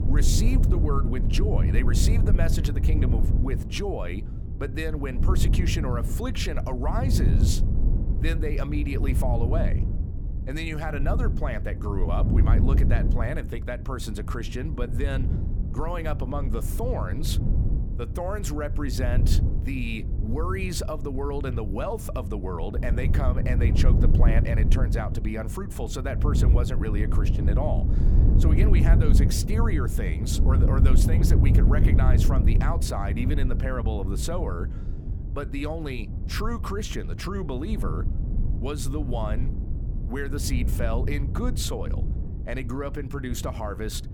received the word with joy. They received the message of the kingdom of, with joy, but then when persecution or affliction arises, then they immediately fall away. And then you had another plant that grew up. We might look at that plant and think that person's a Christian, but then growing up among the thorns, the thorns represent the worries of the world and the wealth of the world, and they come and they choke the plant and it turns out to be unfruitful. So that person wasn't really a Christian at all. So again, we had those exterior things or those things that we could recognize from the outside, even in the parable of the sower. But the only true Christian, the true believer, was the one where the seed fell in good soil and it grew up and produced a harvest.